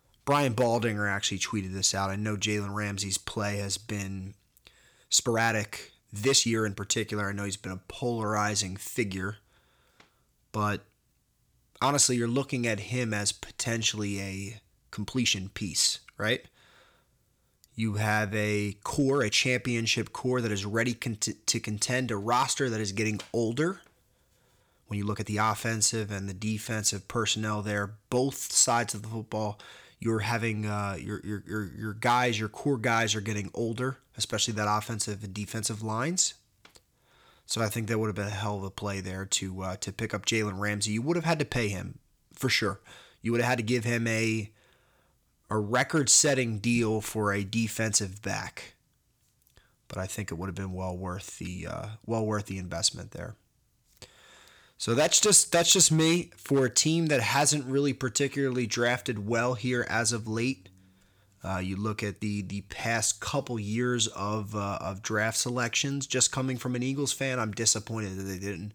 Brian Baldinger actually tweeted this out. I know Jalen Ramsey's play has been sporadic this year in particular. I know he's been a polarizing figure, but. Honestly, you're looking at him as potentially a completion piece, right? You have a core, a championship core that is ready cont- to contend. A roster that is getting older. When you look at the offensive and the defensive personnel there, both sides of the football, you're having uh, your, your your your guys, your core guys, are getting older, especially that offensive and defensive lines. So I think that would have been a hell of a play there to uh, to pick up Jalen Ramsey. You would have had to pay him for sure. You would have had to give him a a record-setting deal for a defensive back. But I think it would have been well worth the uh, well worth the investment there. So that's just that's just me for a team that hasn't really particularly drafted well here as of late. Uh, you look at the the past couple years of uh, of draft selections. Just coming from an Eagles fan, I'm disappointed that they didn't